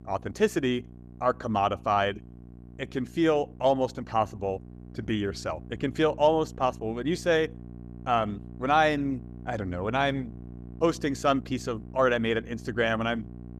authenticity are commodified. It can feel almost impossible to be yourself. It can feel almost possible. When you say, um, when I'm, I don't know, when I'm hosting some piece of art I made on Instagram, when I'm,